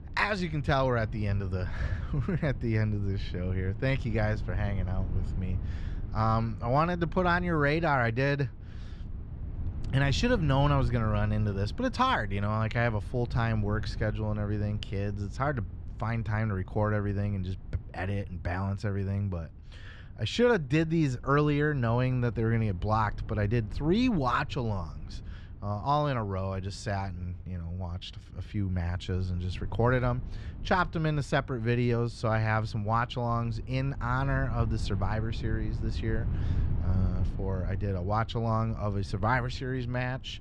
As you can tell, we're at the end of the, we're at the end of this show here. Thank you guys for hanging out with me. Um, I wanted to put on your radar. I did, and I should have known I was going to run into this. But it's hard, you know. Like I have a full time work schedule and everything, kids. It's hard to find time to record everything and just edit and balance everything. But I should have did these earlier, knowing that they were going to get blocked. But I did three watch alongs. Uh, all in a row. I just sat and you know watched a few matches and just recorded them, chopped them into separate videos. So I have some watch-alongs in honor of the Survivor Series this year. Uh, for I did a watch-along of a Survivor Series match,